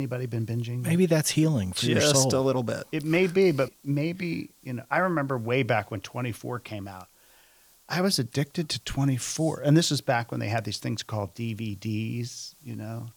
been binging? Them? Maybe that's healing for just your soul. a little bit. It may be, but maybe, you know, I remember way back when 24 came out, I was addicted to 24. And this is back when they had these things called DVDs, you know,